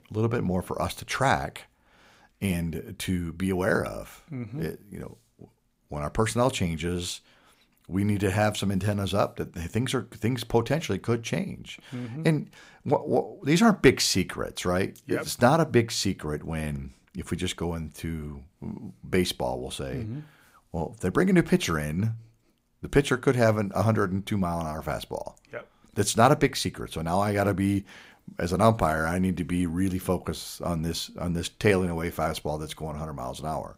a little bit more for us to track and to be aware of. Mm-hmm. It, you know, when our personnel changes. We need to have some antennas up that things are things potentially could change. Mm-hmm. And what, what, these aren't big secrets, right? Yep. It's not a big secret when, if we just go into baseball, we'll say, mm-hmm. well, if they bring a new pitcher in, the pitcher could have a 102 mile an hour fastball. Yep. That's not a big secret. So now I got to be, as an umpire, I need to be really focused on this on this tailing away fastball that's going 100 miles an hour,